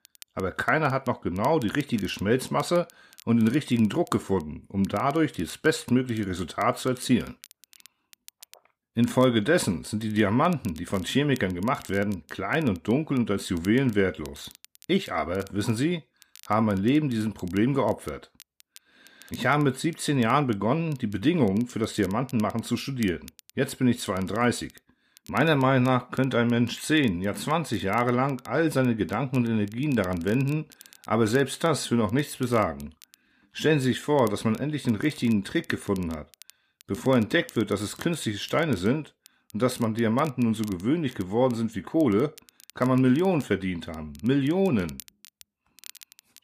aber keiner hat noch genau die richtige Schmelzmasse und den richtigen Druck gefunden, um dadurch das bestmögliche Resultat zu erzielen. Infolgedessen sind die Diamanten, die von Chemikern gemacht werden, klein und dunkel und als Juwelen wertlos. Ich aber, wissen Sie, habe mein Leben diesem Problem geopfert. Ich habe mit 17 Jahren begonnen, die Bedingungen für das Diamantenmachen zu studieren. Jetzt bin ich 32. Meiner Meinung nach könnte ein Mensch zehn, ja 20 Jahre lang all seine Gedanken und Energien daran wenden, aber selbst das will noch nichts besagen. Stellen Sie sich vor, dass man endlich den richtigen Trick gefunden hat. Bevor entdeckt wird, dass es künstliche Steine sind und dass man Diamanten nun so gewöhnlich geworden sind wie Kohle, kann man Millionen verdient haben. Millionen!